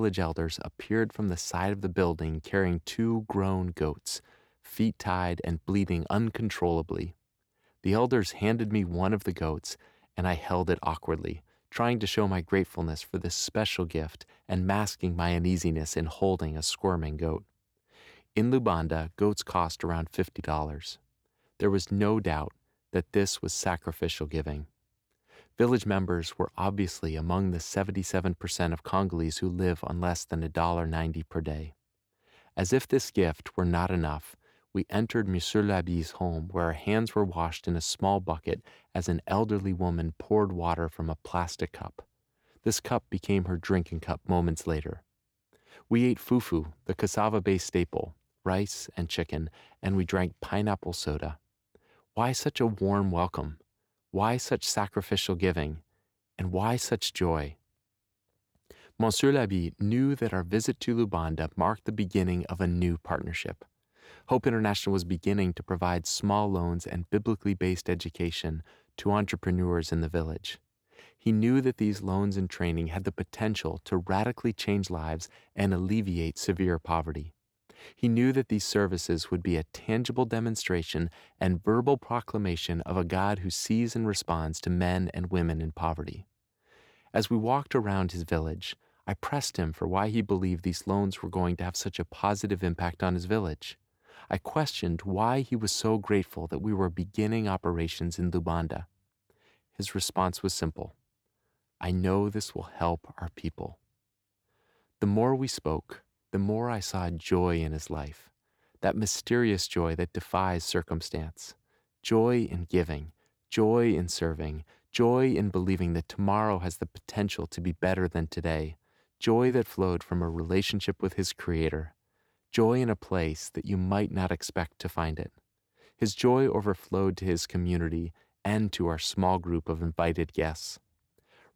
elders appeared from the side of the building carrying two grown goats, feet tied and bleeding uncontrollably. The elders handed me one of the goats, and I held it awkwardly, trying to show my gratefulness for this special gift and masking my uneasiness in holding a squirming goat. In Lubanda, goats cost around $50. There was no doubt that this was sacrificial giving. Village members were obviously among the seventy seven percent of Congolese who live on less than a dollar ninety per day. As if this gift were not enough, we entered Monsieur l'Abbé's home where our hands were washed in a small bucket as an elderly woman poured water from a plastic cup. This cup became her drinking cup moments later. We ate fufu, the cassava based staple, rice and chicken, and we drank pineapple soda. Why such a warm welcome? Why such sacrificial giving? And why such joy? Monsieur Labie knew that our visit to Lubanda marked the beginning of a new partnership. Hope International was beginning to provide small loans and biblically based education to entrepreneurs in the village. He knew that these loans and training had the potential to radically change lives and alleviate severe poverty. He knew that these services would be a tangible demonstration and verbal proclamation of a God who sees and responds to men and women in poverty. As we walked around his village, I pressed him for why he believed these loans were going to have such a positive impact on his village. I questioned why he was so grateful that we were beginning operations in Lubanda. His response was simple, I know this will help our people. The more we spoke, the more I saw joy in his life, that mysterious joy that defies circumstance. Joy in giving, joy in serving, joy in believing that tomorrow has the potential to be better than today, joy that flowed from a relationship with his creator, joy in a place that you might not expect to find it. His joy overflowed to his community and to our small group of invited guests.